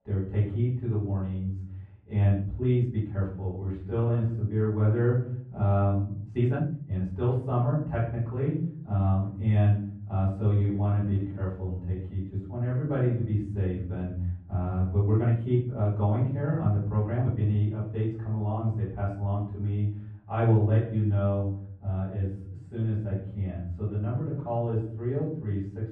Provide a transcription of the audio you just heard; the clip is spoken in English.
there. Take heed to the warnings, and please be careful. We're still in severe weather um, season, and it's still summer technically, um, and. Uh, so you want to be careful and take heed just want everybody to be safe and uh, but we're going to keep uh, going here on the program if any updates come along as they pass along to me i will let you know uh, as soon as i can so the number to call is